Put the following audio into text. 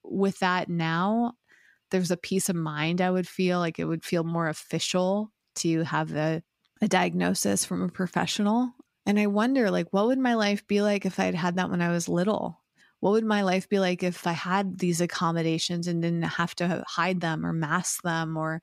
with that now there's a peace of mind i would feel like it would feel more official to have a, a diagnosis from a professional and i wonder like what would my life be like if i had had that when i was little what would my life be like if i had these accommodations and didn't have to hide them or mask them or